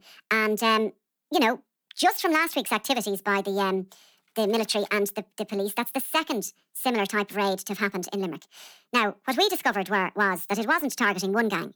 and um, you know, just from last week's activities by the um, the military and the, the police, that's the second similar type of raid to have happened in Limerick. Now, what we discovered were was that it wasn't targeting one gang;